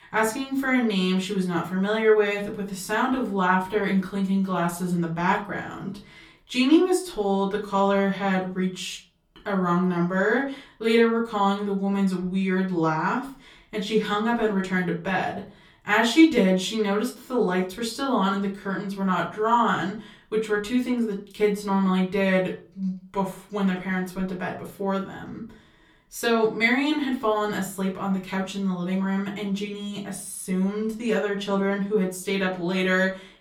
asking for a name she was not familiar with, with the sound of laughter and clinking glasses in the background jeannie was told the caller had reached a wrong number later recalling the woman's weird laugh and she hung up and returned to bed as she did she noticed that the lights were still on and the curtains were not drawn which were two things the kids normally did bef- when their parents went to bed before them so, Marion had fallen asleep on the couch in the living room, and Jeannie assumed the other children who had stayed up later